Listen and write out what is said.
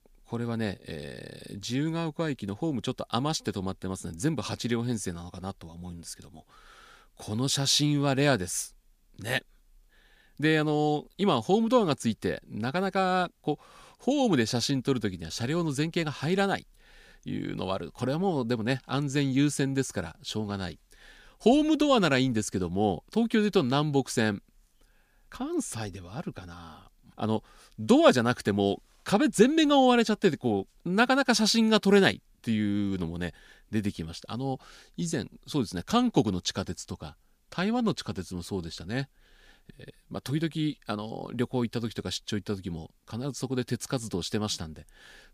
これはね、えー、自由が丘駅のホームちょっと余して止まってますね全部8両編成なのかなとは思うんですけどもこの写真はレアですねであのー、今ホームドアがついてなかなかこうホームで写真撮るときには車両の前傾が入らないというのはあるこれはもうでもね安全優先ですからしょうがないホームドアならいいんですけども東京でいうと南北線関西ではあるかなあのドアじゃなくても壁全面が覆われちゃっててなかなか写真が撮れないっていうのもね出てきましたあの以前そうですね韓国の地下鉄とか台湾の地下鉄もそうでしたね。まあ、時々、旅行行ったときとか出張行ったときも必ずそこで鉄活動してましたんで